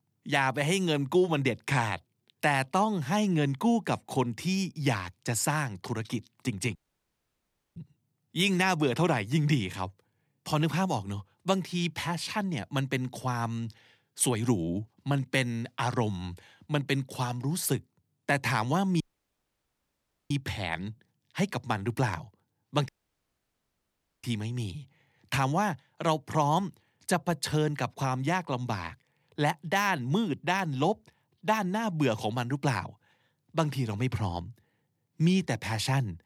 อย่าไปให้เงินกู้มันเด็ดขาดแต่ต้องให้เงินกู้กับคนที่อยากจะสร้างธุรกิจจริงๆยิ่งน่าเบื่อเท่าไหร่ยิ่งดีครับพอนึกภาพออกเนอะบางที passion เนี่ยมันเป็นความสวยหรูมันเป็นอารมณ์มันเป็นความรู้สึกแต่ถามว่ามีแผนให้กับมันหรือเปล่าบางทีไม่มีถามว่าเราพร้อมจะ,ะเผชิญกับความยากลำบากและด้านมืดด้านลบด้านหน้าเบื่อของมันหรือเปล่าบางทีเราไม่พร้อมมีแต่พาชั่น